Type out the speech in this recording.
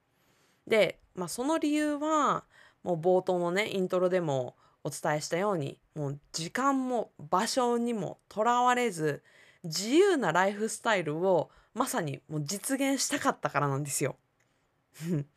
で、まあ、その理由はもう冒頭のねイントロでもお伝えしたようにもう時間も場所にもとらわれず自由なライフスタイルをまさにもう実現したかったからなんですよ。